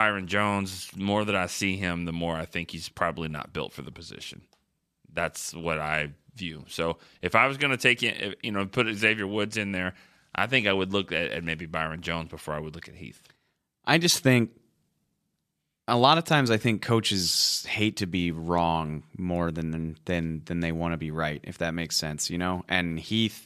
Jones, more that I see him, the more I think he's probably not built for the position. That's what I view. So if I was gonna take you know, put Xavier Woods in there, I think I would look at maybe Byron Jones before I would look at Heath. I just think a lot of times i think coaches hate to be wrong more than, than, than they want to be right if that makes sense you know and heath